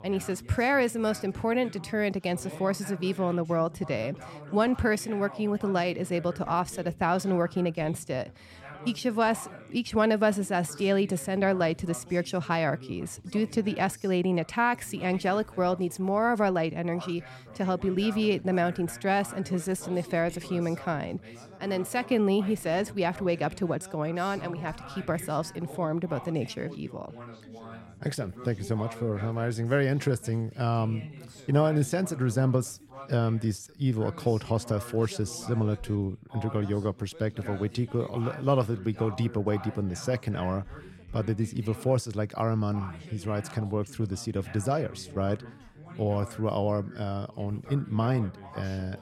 And he says prayer is the most important deterrent against the forces of evil in the world today. One person working with the light is able to offset a thousand working against it. Each of us, each one of us is asked daily to send our light to the spiritual hierarchies. Due to the escalating attacks, the angelic world needs more of our light energy to help alleviate the mounting stress and to assist in the affairs of humankind. And then secondly, he says, we have to wake up to what's going on and we have to keep ourselves informed about the nature of evil excellent thank you so much for summarizing very interesting um, you know in a sense it resembles um, these evil occult hostile forces similar to integral yoga perspective or we a lot of it we go deeper way deeper in the second hour but that these evil forces like Araman, his rights can work through the seed of desires right or through our uh, own in mind, uh,